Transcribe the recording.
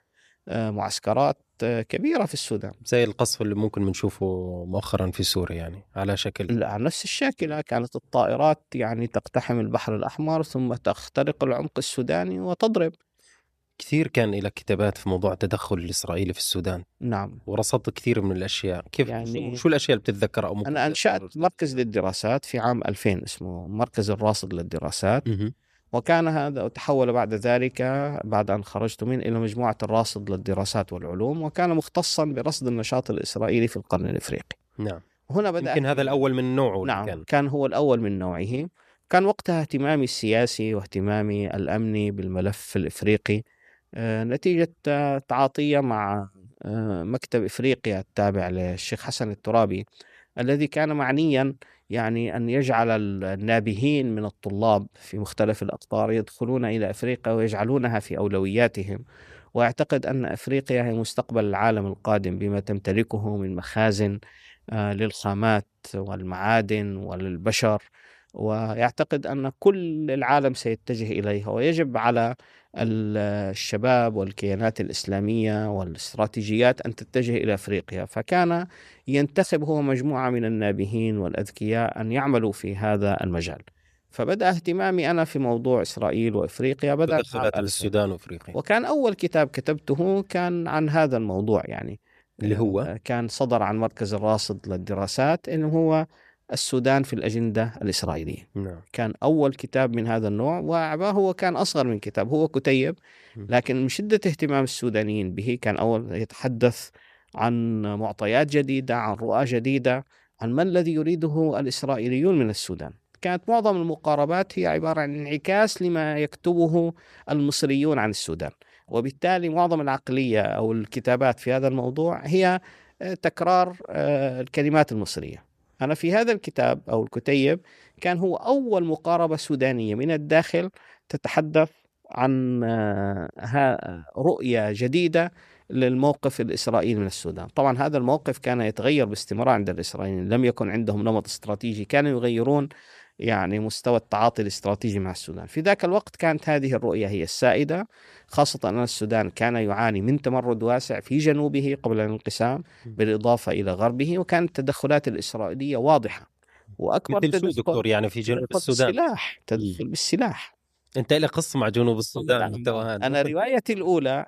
معسكرات كبيره في السودان زي القصف اللي ممكن بنشوفه مؤخرا في سوريا يعني على شكل على نفس الشكل كانت الطائرات يعني تقتحم البحر الاحمر ثم تخترق العمق السوداني وتضرب كثير كان لك كتابات في موضوع تدخل الاسرائيلي في السودان نعم ورصدت كثير من الاشياء كيف يعني شو الاشياء اللي بتتذكرها انا انشات مركز للدراسات في عام 2000 اسمه مركز الراصد للدراسات م- وكان هذا تحول بعد ذلك بعد أن خرجت منه إلى مجموعة الراصد للدراسات والعلوم وكان مختصا برصد النشاط الإسرائيلي في القرن الإفريقي نعم هنا بدأ يمكن أح- هذا الأول من نوعه نعم كان. كان هو الأول من نوعه كان وقتها اهتمامي السياسي واهتمامي الأمني بالملف الإفريقي نتيجة تعاطية مع مكتب إفريقيا التابع للشيخ حسن الترابي الذي كان معنيا يعني أن يجعل النابهين من الطلاب في مختلف الأقطار يدخلون إلى أفريقيا ويجعلونها في أولوياتهم وأعتقد أن أفريقيا هي مستقبل العالم القادم بما تمتلكه من مخازن للخامات والمعادن وللبشر ويعتقد أن كل العالم سيتجه إليها ويجب على الشباب والكيانات الإسلامية والاستراتيجيات أن تتجه إلى أفريقيا فكان ينتخب هو مجموعة من النابهين والأذكياء أن يعملوا في هذا المجال فبدأ اهتمامي أنا في موضوع إسرائيل وإفريقيا بدأ بدأت على السودان وإفريقيا وكان أول كتاب كتبته كان عن هذا الموضوع يعني اللي هو كان صدر عن مركز الراصد للدراسات إنه هو السودان في الأجندة الإسرائيلية كان أول كتاب من هذا النوع وعباه هو كان أصغر من كتاب هو كتيب لكن من شدة اهتمام السودانيين به كان أول يتحدث عن معطيات جديدة عن رؤى جديدة عن ما الذي يريده الإسرائيليون من السودان كانت معظم المقاربات هي عبارة عن انعكاس لما يكتبه المصريون عن السودان وبالتالي معظم العقلية أو الكتابات في هذا الموضوع هي تكرار الكلمات المصرية انا في هذا الكتاب او الكتيب كان هو اول مقاربه سودانيه من الداخل تتحدث عن رؤيه جديده للموقف الاسرائيلي من السودان، طبعا هذا الموقف كان يتغير باستمرار عند الاسرائيليين، لم يكن عندهم نمط استراتيجي، كانوا يغيرون يعني مستوى التعاطي الاستراتيجي مع السودان في ذاك الوقت كانت هذه الرؤية هي السائدة خاصة أن السودان كان يعاني من تمرد واسع في جنوبه قبل الانقسام بالإضافة إلى غربه وكانت التدخلات الإسرائيلية واضحة وأكبر دكتور يعني في جنوب السودان بالسلاح تدخل بالسلاح انت لك قصه مع جنوب السودان انا روايتي الاولى